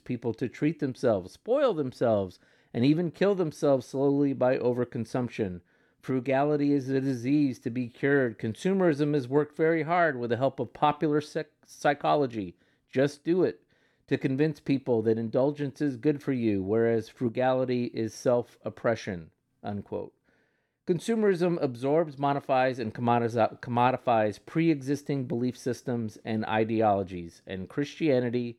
people to treat themselves spoil themselves and even kill themselves slowly by overconsumption frugality is a disease to be cured consumerism has worked very hard with the help of popular psych- psychology just do it to convince people that indulgence is good for you whereas frugality is self-oppression unquote Consumerism absorbs, modifies and commodifies pre-existing belief systems and ideologies, and Christianity